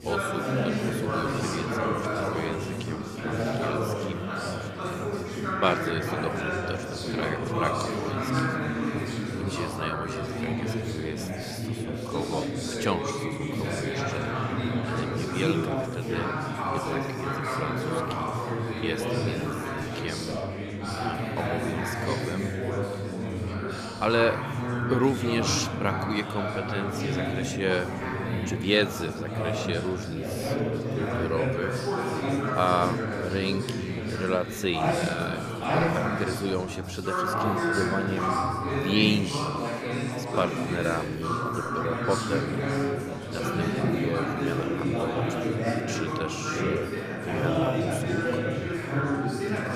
osób, które posługują się więcej niż tylko językiem angielskim. To bardzo jest to dobrze widoczne w krajach frankofońskich, gdzie znajomość języka angielskiego jest stosunkowo, wciąż stosunkowo jeszcze e, niewielka, wtedy jednak język francuski jest tym językiem e, obowiązkowym. Ale również brakuje kompetencji w zakresie czy wiedzy w zakresie różnic kulturowych, a rynki relacyjne, które charakteryzują się przede wszystkim budowaniem więzi z partnerami, a dopiero potem następuje wymiana handlowa, czy też wymiana usług,